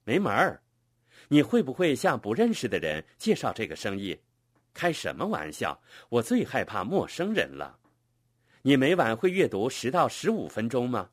没门儿！你会不会向不认识的人介绍这个生意？开什么玩笑！我最害怕陌生人了。你每晚会阅读十到十五分钟吗